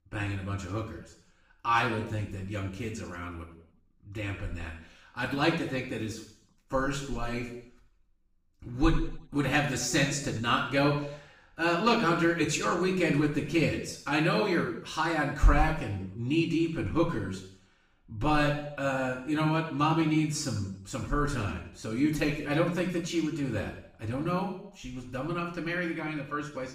banging a bunch of hookers. I would think that young kids around would dampen that. I'd like to think that his first wife wouldn't would have the sense to not go. Uh, look, Hunter, it's your weekend with the kids. I know you're high on crack and knee deep and hookers, but uh, you know what? Mommy needs some some her time. So you take. The- I don't think that she would do that. I don't know. She was dumb enough to marry the guy in the first place,